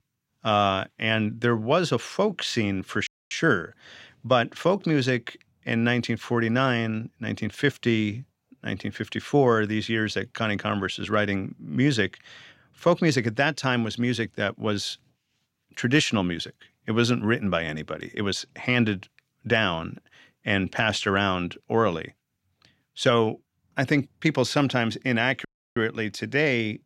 Uh, and there was a folk scene for sure. But folk music in 1949, 1950, 1954, these years that Connie Converse is writing music, folk music at that time was music that was traditional music. It wasn't written by anybody, it was handed down. And passed around orally. So I think people sometimes inaccurately today